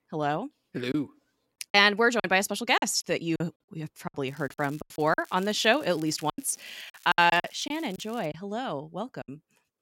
Hello. Hello. And we're joined by a special guest that you we have probably heard from before on the show at least once. Uh, Shannon Joy. Hello. Welcome.